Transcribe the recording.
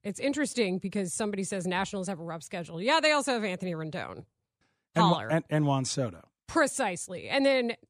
It's interesting because somebody says Nationals have a rough schedule. Yeah, they also have Anthony Rendon Holler. And, and, and Juan Soto. Precisely. And then